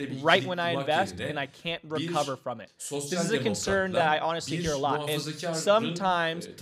right when I invest and I can't recover from it? This is a concern that I honestly hear a lot. And sometimes